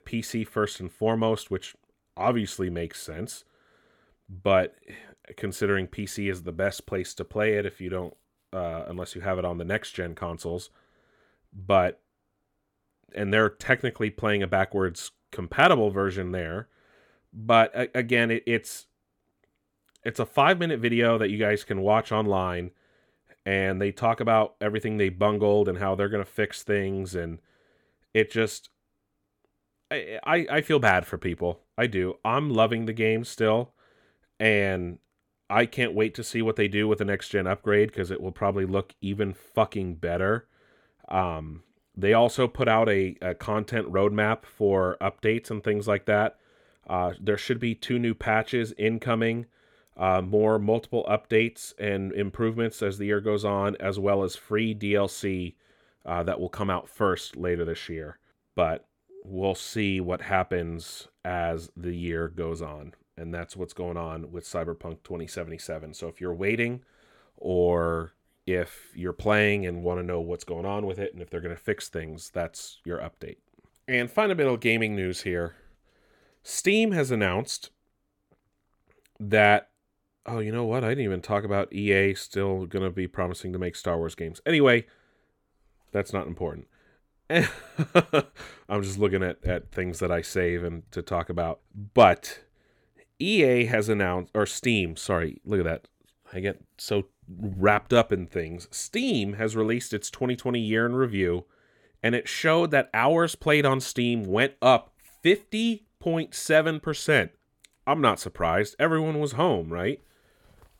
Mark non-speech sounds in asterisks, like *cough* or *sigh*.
PC first and foremost, which obviously makes sense. But considering PC is the best place to play it, if you don't, uh, unless you have it on the next gen consoles, but and they're technically playing a backwards compatible version there. But uh, again, it, it's. It's a five minute video that you guys can watch online, and they talk about everything they bungled and how they're going to fix things. And it just. I, I feel bad for people. I do. I'm loving the game still, and I can't wait to see what they do with the next gen upgrade because it will probably look even fucking better. Um, they also put out a, a content roadmap for updates and things like that. Uh, there should be two new patches incoming. Uh, more multiple updates and improvements as the year goes on, as well as free DLC uh, that will come out first later this year. But we'll see what happens as the year goes on. And that's what's going on with Cyberpunk 2077. So if you're waiting or if you're playing and want to know what's going on with it and if they're going to fix things, that's your update. And fundamental gaming news here Steam has announced that. Oh, you know what? I didn't even talk about EA still going to be promising to make Star Wars games. Anyway, that's not important. *laughs* I'm just looking at, at things that I save and to talk about. But EA has announced, or Steam, sorry, look at that. I get so wrapped up in things. Steam has released its 2020 year in review, and it showed that hours played on Steam went up 50.7%. I'm not surprised. Everyone was home, right?